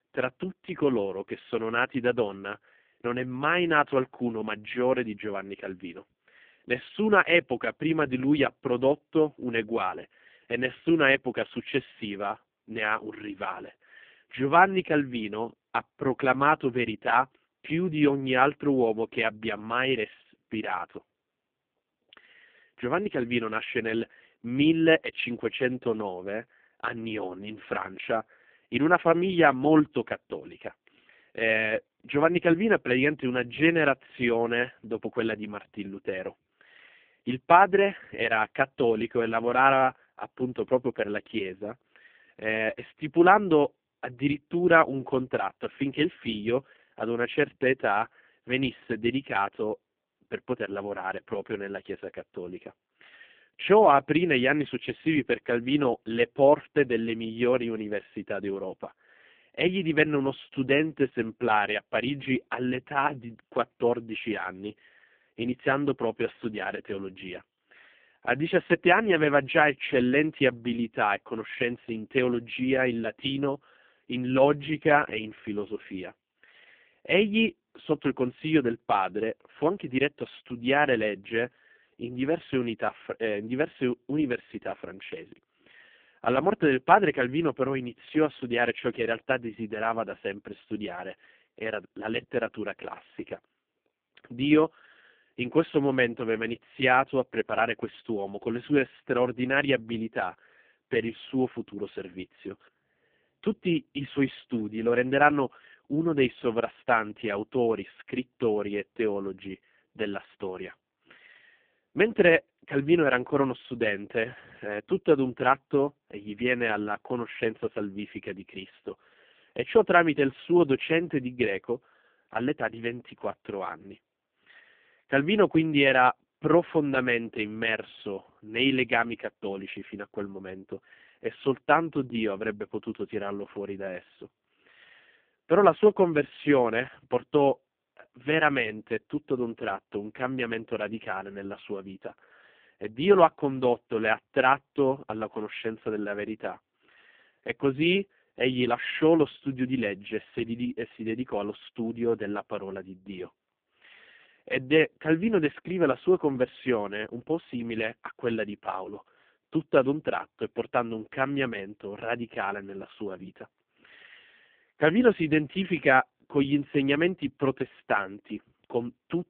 Tra tutti coloro che sono nati da donna, non è mai nato alcuno maggiore di Giovanni Calvino. Nessuna epoca prima di lui ha prodotto un eguale e nessuna epoca successiva ne ha un rivale. Giovanni Calvino ha proclamato verità più di ogni altro uomo che abbia mai respirato. Giovanni Calvino nasce nel 1509 a Nyon, in Francia, in una famiglia molto cattolica. Eh, Giovanni Calvino è praticamente una generazione dopo quella di Martin Lutero. Il padre era cattolico e lavorava appunto proprio per la Chiesa, eh, stipulando addirittura un contratto affinché il figlio, ad una certa età, venisse dedicato per poter lavorare proprio nella Chiesa cattolica. Ciò aprì negli anni successivi per Calvino le porte delle migliori università d'Europa. Egli divenne uno studente esemplare a Parigi all'età di 14 anni iniziando proprio a studiare teologia. A 17 anni aveva già eccellenti abilità e conoscenze in teologia, in latino, in logica e in filosofia. Egli, sotto il consiglio del padre, fu anche diretto a studiare legge in diverse, unità, eh, in diverse università francesi. Alla morte del padre Calvino però iniziò a studiare ciò che in realtà desiderava da sempre studiare, era la letteratura classica. Dio, in questo momento aveva iniziato a preparare quest'uomo con le sue straordinarie abilità per il suo futuro servizio. Tutti i suoi studi lo renderanno uno dei sovrastanti autori, scrittori e teologi della storia. Mentre Calvino era ancora uno studente, eh, tutto ad un tratto egli viene alla conoscenza salvifica di Cristo, e ciò tramite il suo docente di greco all'età di 24 anni. Calvino quindi era profondamente immerso nei legami cattolici fino a quel momento e soltanto Dio avrebbe potuto tirarlo fuori da esso. Però la sua conversione portò veramente, tutto ad un tratto, un cambiamento radicale nella sua vita e Dio lo ha condotto, l'ha ha attratto alla conoscenza della verità, e così egli lasciò lo studio di legge e si dedicò allo studio della parola di Dio. Ed è, Calvino descrive la sua conversione un po' simile a quella di Paolo, tutta ad un tratto e portando un cambiamento radicale nella sua vita. Calvino si identifica con gli insegnamenti protestanti, con